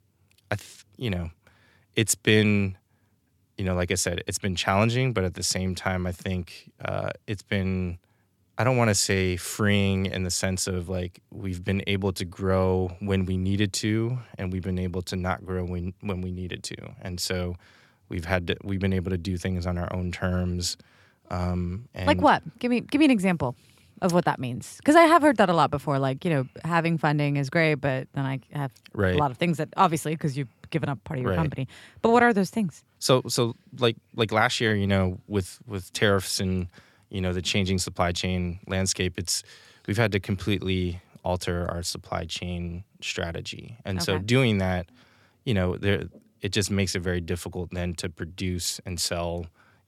I th- you know, it's been you know, like I said, it's been challenging, but at the same time, I think uh, it's been I don't want to say freeing in the sense of like we've been able to grow when we needed to, and we've been able to not grow when when we needed to, and so we've had to, we've been able to do things on our own terms. Um, and like what? Give me give me an example of what that means. Cuz I have heard that a lot before like, you know, having funding is great, but then I have right. a lot of things that obviously cuz you've given up part of your right. company. But what are those things? So so like like last year, you know, with with tariffs and, you know, the changing supply chain landscape, it's we've had to completely alter our supply chain strategy. And okay. so doing that, you know, there it just makes it very difficult then to produce and sell,